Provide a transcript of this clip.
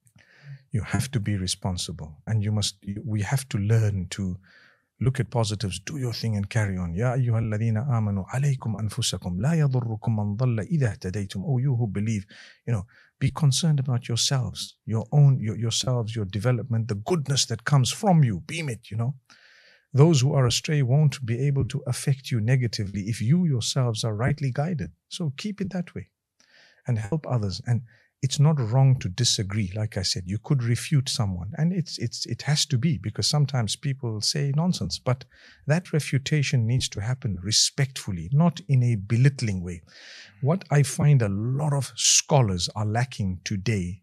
You have to be responsible. And you must you, we have to learn to look at positives, do your thing and carry on. ya oh, you who believe, you know, be concerned about yourselves, your own your, yourselves, your development, the goodness that comes from you, beam it, you know. Those who are astray won't be able to affect you negatively if you yourselves are rightly guided. So keep it that way and help others. And it's not wrong to disagree, like I said. You could refute someone, and it's it's it has to be because sometimes people say nonsense. But that refutation needs to happen respectfully, not in a belittling way. What I find a lot of scholars are lacking today